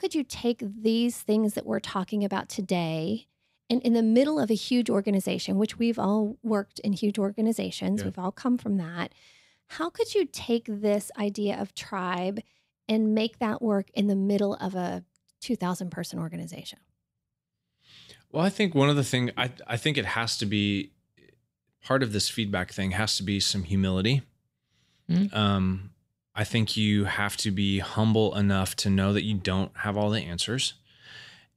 you take these things that we're talking about today, and in the middle of a huge organization, which we've all worked in huge organizations, yeah. we've all come from that. How could you take this idea of tribe and make that work in the middle of a 2000 person organization well i think one of the things I, I think it has to be part of this feedback thing has to be some humility mm-hmm. um i think you have to be humble enough to know that you don't have all the answers